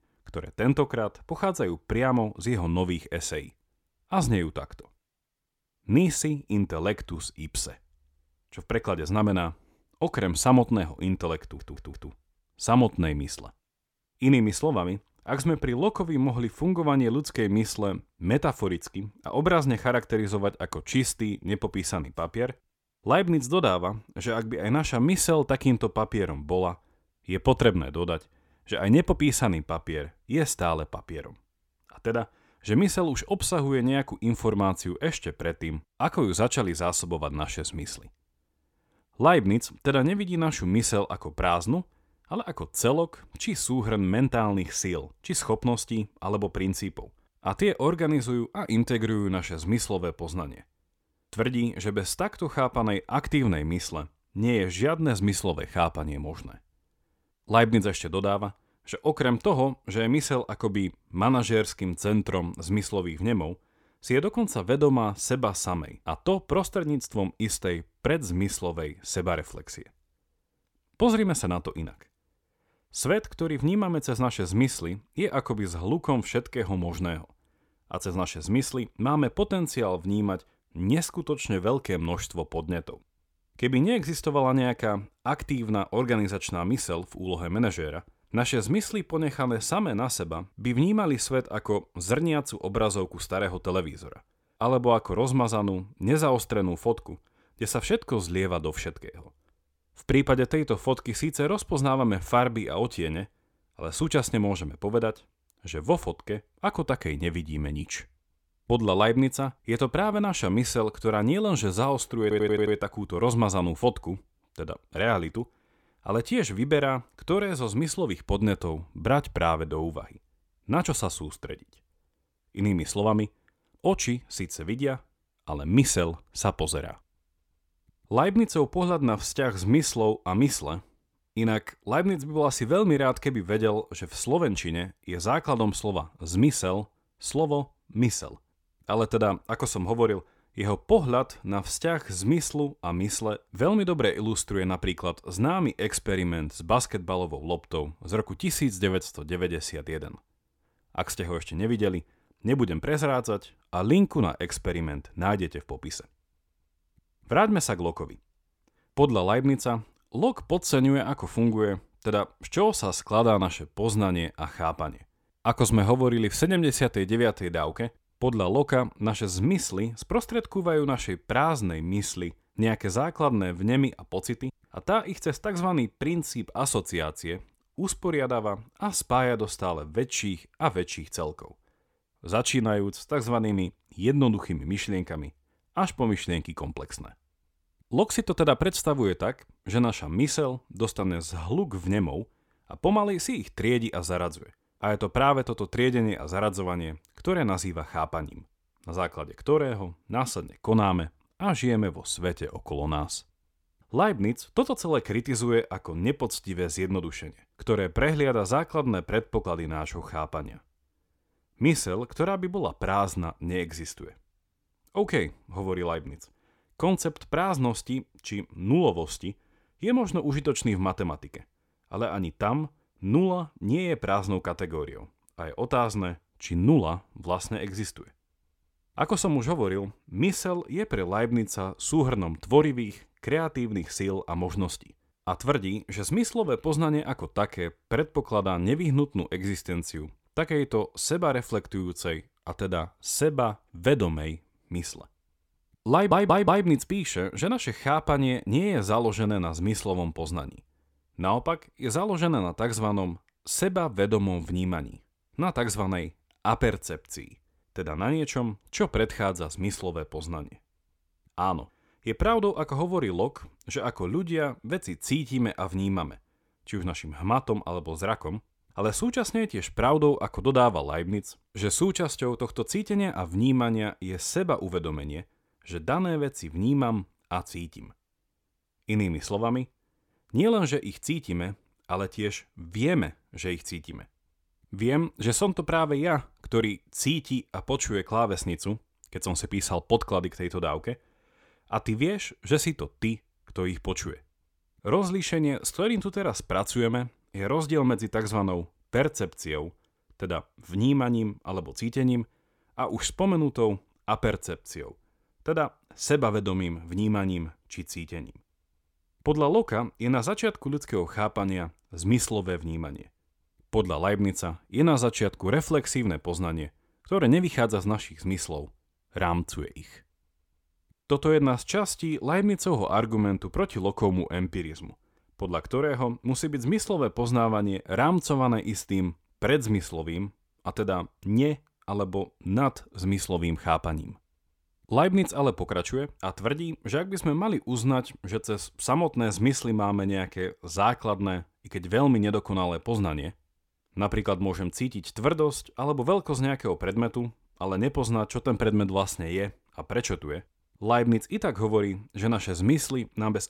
ktoré tentokrát pochádzajú priamo z jeho nových esejí. A znejú takto. Nisi intellectus ipse. Čo v preklade znamená, okrem samotného intelektu, samotnej mysle. Inými slovami, ak sme pri Lokovi mohli fungovanie ľudskej mysle metaforicky a obrazne charakterizovať ako čistý, nepopísaný papier, Leibniz dodáva, že ak by aj naša mysel takýmto papierom bola, je potrebné dodať, že aj nepopísaný papier je stále papierom. A teda, že mysel už obsahuje nejakú informáciu ešte predtým, ako ju začali zásobovať naše zmysly. Leibniz teda nevidí našu mysel ako prázdnu, ale ako celok, či súhrn mentálnych síl, či schopností alebo princípov. A tie organizujú a integrujú naše zmyslové poznanie tvrdí, že bez takto chápanej aktívnej mysle nie je žiadne zmyslové chápanie možné. Leibniz ešte dodáva, že okrem toho, že je mysel akoby manažérským centrom zmyslových vnemov, si je dokonca vedomá seba samej a to prostredníctvom istej predzmyslovej sebareflexie. Pozrime sa na to inak. Svet, ktorý vnímame cez naše zmysly, je akoby s hlukom všetkého možného. A cez naše zmysly máme potenciál vnímať neskutočne veľké množstvo podnetov. Keby neexistovala nejaká aktívna organizačná myseľ v úlohe manažéra, naše zmysly ponechané samé na seba by vnímali svet ako zrniacu obrazovku starého televízora alebo ako rozmazanú, nezaostrenú fotku, kde sa všetko zlieva do všetkého. V prípade tejto fotky síce rozpoznávame farby a otiene, ale súčasne môžeme povedať, že vo fotke ako takej nevidíme nič. Podľa Leibniza je to práve naša mysel, ktorá nielenže zaostruje takúto rozmazanú fotku, teda realitu, ale tiež vyberá, ktoré zo zmyslových podnetov brať práve do úvahy. Na čo sa sústrediť. Inými slovami, oči síce vidia, ale mysel sa pozerá. Leibnicov pohľad na vzťah zmyslov a mysle. Inak Leibnic by bol asi veľmi rád, keby vedel, že v slovenčine je základom slova zmysel slovo mysel. Ale teda, ako som hovoril, jeho pohľad na vzťah zmyslu a mysle veľmi dobre ilustruje napríklad známy experiment s basketbalovou loptou z roku 1991. Ak ste ho ešte nevideli, nebudem prezrádzať a linku na experiment nájdete v popise. Vráťme sa k Lokovi. Podľa Leibnica, Lok podceňuje, ako funguje, teda z čoho sa skladá naše poznanie a chápanie. Ako sme hovorili v 79. dávke, podľa Loka naše zmysly sprostredkúvajú našej prázdnej mysli nejaké základné vnemy a pocity a tá ich cez tzv. princíp asociácie usporiadava a spája do stále väčších a väčších celkov. Začínajúc s tzv. jednoduchými myšlienkami až po myšlienky komplexné. Lok si to teda predstavuje tak, že naša mysel dostane zhluk vnemov a pomaly si ich triedi a zaradzuje. A je to práve toto triedenie a zaradzovanie, ktoré nazýva chápaním, na základe ktorého následne konáme a žijeme vo svete okolo nás. Leibniz toto celé kritizuje ako nepoctivé zjednodušenie, ktoré prehliada základné predpoklady nášho chápania. Mysel, ktorá by bola prázdna, neexistuje. OK, hovorí Leibniz. Koncept prázdnosti či nulovosti je možno užitočný v matematike, ale ani tam nula nie je prázdnou kategóriou a je otázne, či nula vlastne existuje. Ako som už hovoril, mysel je pre Leibnica súhrnom tvorivých, kreatívnych síl a možností. A tvrdí, že zmyslové poznanie ako také predpokladá nevyhnutnú existenciu takejto sebareflektujúcej a teda seba vedomej mysle. Leibniz píše, že naše chápanie nie je založené na zmyslovom poznaní. Naopak je založené na tzv seba vedomom vnímaní, na tzv. apercepcii, teda na niečom, čo predchádza zmyslové poznanie. Áno, je pravdou, ako hovorí Lok, že ako ľudia veci cítime a vnímame, či už našim hmatom alebo zrakom, ale súčasne je tiež pravdou, ako dodáva Leibniz, že súčasťou tohto cítenia a vnímania je seba uvedomenie, že dané veci vnímam a cítim. Inými slovami, nielenže ich cítime, ale tiež vieme, že ich cítime. Viem, že som to práve ja, ktorý cíti a počuje klávesnicu, keď som si písal podklady k tejto dávke, a ty vieš, že si to ty, kto ich počuje. Rozlíšenie, s ktorým tu teraz pracujeme, je rozdiel medzi tzv. percepciou, teda vnímaním alebo cítením, a už spomenutou apercepciou, teda sebavedomým vnímaním či cítením. Podľa Loka je na začiatku ľudského chápania zmyslové vnímanie podľa Leibnica, je na začiatku reflexívne poznanie, ktoré nevychádza z našich zmyslov, rámcuje ich. Toto je jedna z častí Leibnicovho argumentu proti lokovmu empirizmu, podľa ktorého musí byť zmyslové poznávanie rámcované istým predzmyslovým, a teda ne- alebo nadzmyslovým chápaním. Leibniz ale pokračuje a tvrdí, že ak by sme mali uznať, že cez samotné zmysly máme nejaké základné, i keď veľmi nedokonalé poznanie, Napríklad môžem cítiť tvrdosť alebo veľkosť nejakého predmetu, ale nepozná, čo ten predmet vlastne je a prečo tu je. Leibniz i tak hovorí, že naše zmysly nám bez